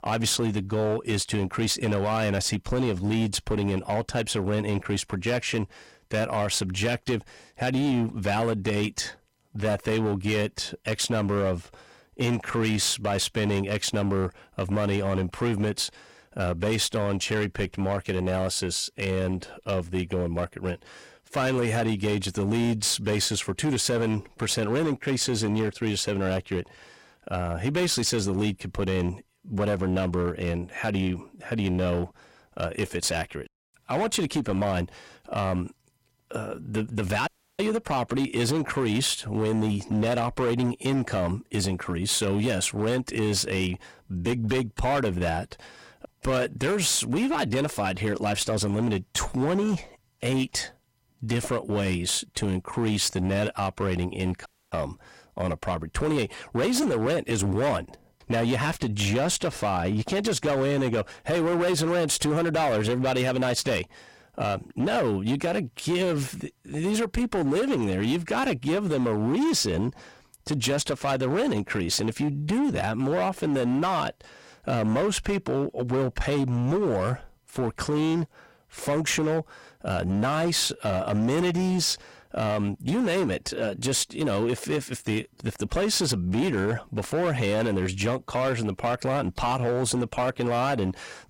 obviously the goal is to increase noi and i see plenty of leads putting in all types of rent increase projection that are subjective. How do you validate that they will get x number of increase by spending x number of money on improvements uh, based on cherry picked market analysis and of the going market rent? Finally, how do you gauge that the leads basis for two to seven percent rent increases in year three to seven are accurate? Uh, he basically says the lead could put in whatever number, and how do you how do you know uh, if it's accurate? I want you to keep in mind. Um, uh, the, the value of the property is increased when the net operating income is increased. So, yes, rent is a big, big part of that. But there's we've identified here at Lifestyles Unlimited 28 different ways to increase the net operating income on a property. 28 raising the rent is one. Now, you have to justify, you can't just go in and go, hey, we're raising rents $200. Everybody have a nice day. Uh, no you've got to give these are people living there you've got to give them a reason to justify the rent increase and if you do that more often than not uh, most people will pay more for clean functional uh, nice uh, amenities um, you name it. Uh, just you know, if, if if the if the place is a beater beforehand, and there's junk cars in the parking lot, and potholes in the parking lot, and